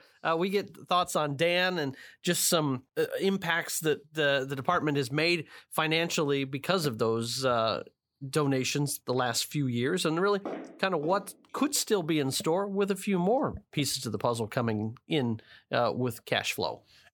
uh, we get thoughts on Dan and just some uh, impacts that the, the department has made financially because of those uh, donations the last few years. And really, Kind of what could still be in store with a few more pieces of the puzzle coming in uh, with cash flow.